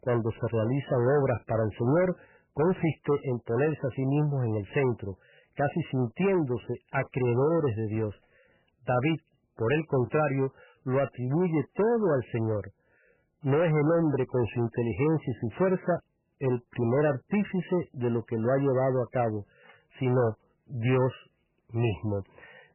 cuando se realizan obras para el Señor consiste en ponerse a sí mismos en el centro, casi sintiéndose acreedores de Dios. David, por el contrario, lo atribuye todo al Señor. No es el hombre, con su inteligencia y su fuerza, el primer artífice de lo que lo ha llevado a cabo sino Dios mismo.